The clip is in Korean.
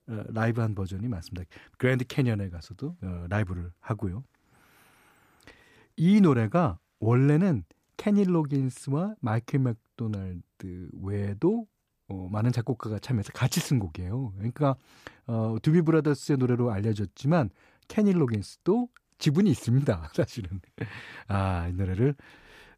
라이브 한 버전이 맞습니다. 그랜드 캐니언에 가서도 라이브를 하고요. 이 노래가 원래는 케니 로긴스와 마이클 맥도날드 외에도 많은 작곡가가 참여해서 같이 쓴 곡이에요. 그러니까, 두비브라더스의 어, 노래로 알려졌지만 케니 로긴스도 지분이 있습니다. 사실은 아이 노래를